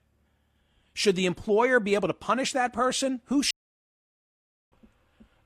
should the employer be able to punish that person who should